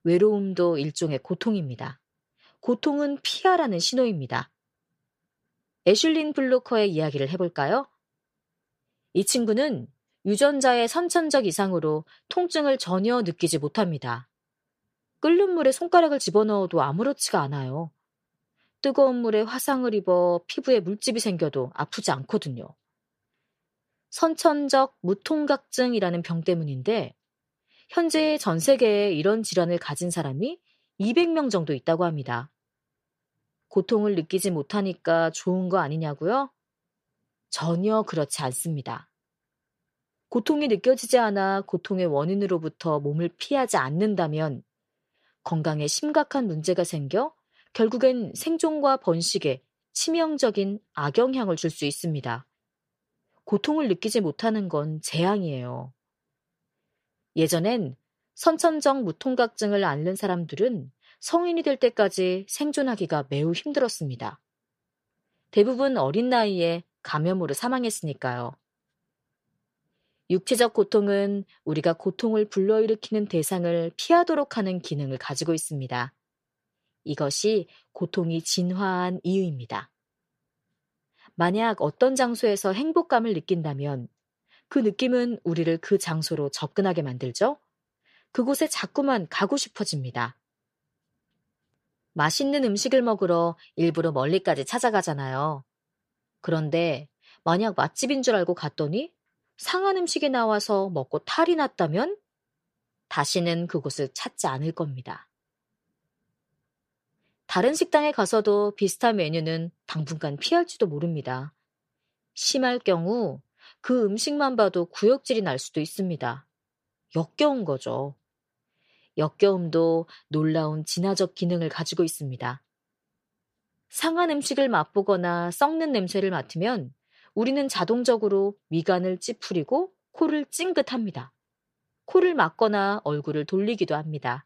외로움도 일종의 고통입니다. 고통은 피하라는 신호입니다. 애슐린 블로커의 이야기를 해볼까요? 이 친구는 유전자의 선천적 이상으로 통증을 전혀 느끼지 못합니다. 끓는 물에 손가락을 집어 넣어도 아무렇지가 않아요. 뜨거운 물에 화상을 입어 피부에 물집이 생겨도 아프지 않거든요. 선천적 무통각증이라는 병 때문인데, 현재 전 세계에 이런 질환을 가진 사람이 200명 정도 있다고 합니다. 고통을 느끼지 못하니까 좋은 거 아니냐고요? 전혀 그렇지 않습니다. 고통이 느껴지지 않아 고통의 원인으로부터 몸을 피하지 않는다면 건강에 심각한 문제가 생겨 결국엔 생존과 번식에 치명적인 악영향을 줄수 있습니다. 고통을 느끼지 못하는 건 재앙이에요. 예전엔 선천적 무통각증을 앓는 사람들은 성인이 될 때까지 생존하기가 매우 힘들었습니다. 대부분 어린 나이에 감염으로 사망했으니까요. 육체적 고통은 우리가 고통을 불러일으키는 대상을 피하도록 하는 기능을 가지고 있습니다. 이것이 고통이 진화한 이유입니다. 만약 어떤 장소에서 행복감을 느낀다면 그 느낌은 우리를 그 장소로 접근하게 만들죠? 그곳에 자꾸만 가고 싶어집니다. 맛있는 음식을 먹으러 일부러 멀리까지 찾아가잖아요. 그런데 만약 맛집인 줄 알고 갔더니 상한 음식이 나와서 먹고 탈이 났다면 다시는 그곳을 찾지 않을 겁니다. 다른 식당에 가서도 비슷한 메뉴는 당분간 피할지도 모릅니다. 심할 경우 그 음식만 봐도 구역질이 날 수도 있습니다. 역겨운 거죠. 역겨움도 놀라운 진화적 기능을 가지고 있습니다. 상한 음식을 맛보거나 썩는 냄새를 맡으면 우리는 자동적으로 위간을 찌푸리고 코를 찡긋합니다. 코를 막거나 얼굴을 돌리기도 합니다.